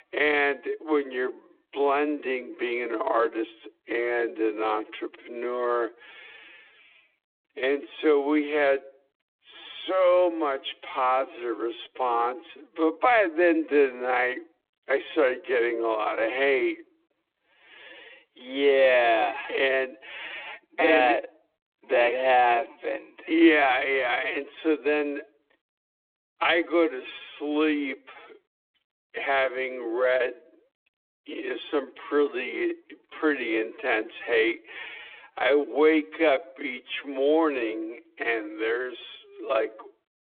And when you're blending being an artist and an entrepreneur, and so we had so much positive response. But by the end of the night, I started getting a lot of hate. Yeah, and that and, that happened. Yeah, yeah, and so then I go to sleep, having read you know, some pretty pretty intense hate. I wake up each morning, and there's like